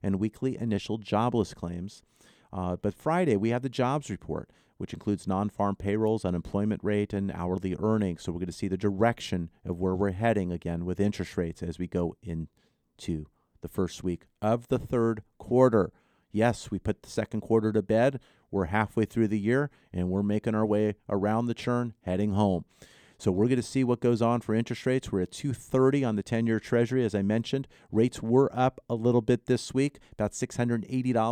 and weekly initial jobless claims. Uh, but Friday, we have the jobs report, which includes non farm payrolls, unemployment rate, and hourly earnings. So we're going to see the direction of where we're heading again with interest rates as we go into the first week of the third quarter. Yes, we put the second quarter to bed. We're halfway through the year and we're making our way around the churn, heading home. So we're going to see what goes on for interest rates. We're at 2.30 on the 10-year treasury as I mentioned. Rates were up a little bit this week, about